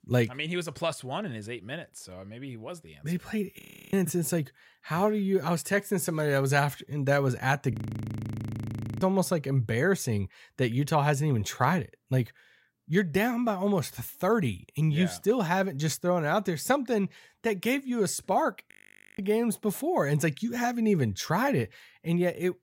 like i mean he was a plus one in his eight minutes so maybe he was the answer They played minutes and it's like how do you i was texting somebody that was after and that was at the is almost like embarrassing that utah hasn't even tried it like you're down by almost 30 and you yeah. still haven't just thrown it out there. Something that gave you a spark the games before. And it's like you haven't even tried it. And yet it